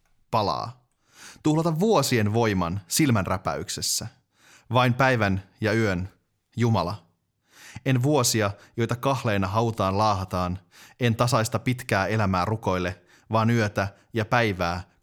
palaa. Tuhlata vuosien voiman silmänräpäyksessä. Vain päivän ja yön, Jumala. En vuosia, joita kahleina hautaan laahataan, en tasaista pitkää elämää rukoille, vaan yötä ja päivää